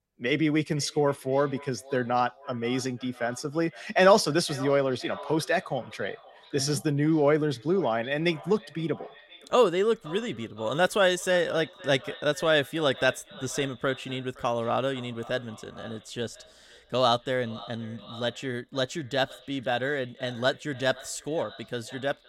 maybe we can score four because they're not amazing defensively. And also, this was the Oilers, you know, post Ekholm trade. This mm-hmm. is the new Oilers blue line, and they looked beatable. Oh, they looked really beatable, and that's why I say like like that's why I feel like that's the same approach you need with Colorado, you need with Edmonton, and it's just go out there and, and let your let your depth be better and, and let your depth score because your depth